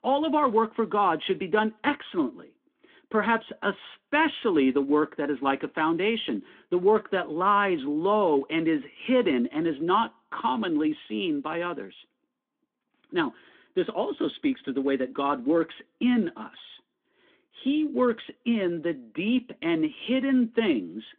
All of our work for God should be done excellently, perhaps especially the work that is like a foundation, the work that lies low and is hidden and is not commonly seen by others. Now, this also speaks to the way that God works in us. He works in the deep and hidden things